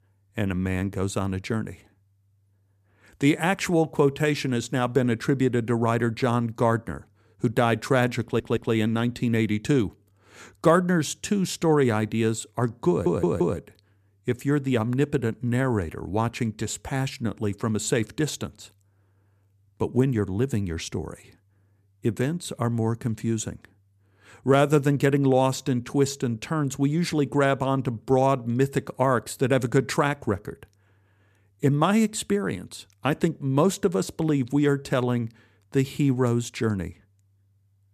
and a man goes on a journey. The actual quotation has now been attributed to writer John Gardner, who died tragically in 1982. Gardner's two story ideas are good. If you're the omnipotent narrator watching dispassionately from a safe distance. But when you're living your story, events are more confusing. Rather than getting lost in twists and turns, we usually grab onto broad mythic arcs that have a good track record. In my experience, I think most of us believe we are telling the hero's journey,